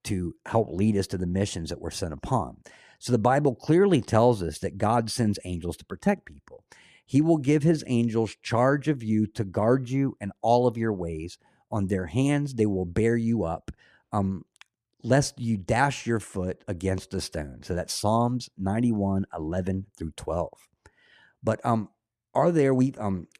to help lead us to the missions that we're sent upon. So the Bible clearly tells us that God sends angels to protect people. He will give his angels charge of you to guard you in all of your ways. On their hands, they will bear you up, um, lest you dash your foot against a stone. So that's Psalms 91, 11 through 12. But um, are there, we um,